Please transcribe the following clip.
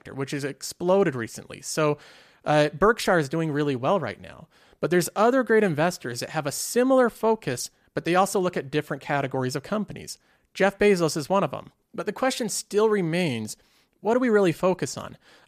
which has exploded recently so uh, berkshire is doing really well right now but there's other great investors that have a similar focus but they also look at different categories of companies jeff bezos is one of them but the question still remains what do we really focus on